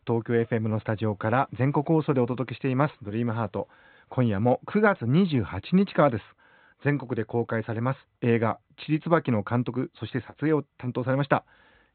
東京 FM のスタジオから全国放送でお届けしていますドリームハート今夜も9月28日からです全国で公開されます。映画、ちりつばの監督、そして撮影を担当されました